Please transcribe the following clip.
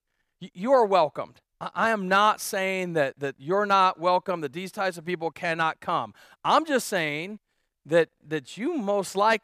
you are welcomed i am not saying that, that you're not welcome that these types of people cannot come i'm just saying that that you most